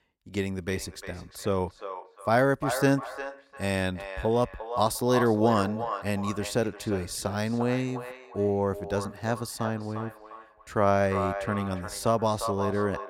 getting the basics down. So, fire up your synth and pull up oscillator one and either set it to a sine wave, or if it doesn't have a sine wave, try turning on the sub oscillator